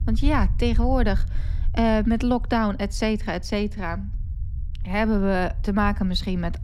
Want ja, tegenwoordig eh, met lockdown, et cetera, et cetera... hebben we te maken misschien met